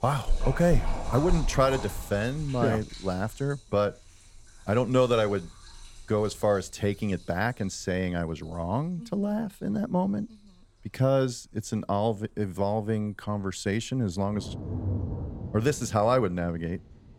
wow, okay. I wouldn't try to defend my yeah. laughter, but I don't know that I would go as far as taking it back and saying I was wrong mm-hmm. to laugh in that moment. Because it's an all evolving conversation, as long as, or this is how I would navigate